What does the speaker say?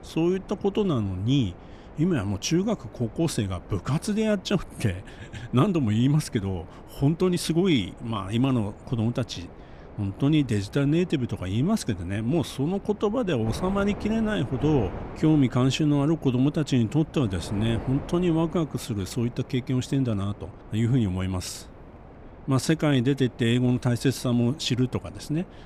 そういったことなのに、今やもう中学高校生が部活でやっちゃうって何度も言いますけど、本当にすごい、まあ今の子供たち、本当にデジタルネイティブとか言いますけどね、もうその言葉では収まりきれないほど、興味関心のある子どもたちにとってはですね、本当にワクワクする、そういった経験をしてんだな、というふうに思います。まあ、世界に出てって英語の大切さも知るとかですね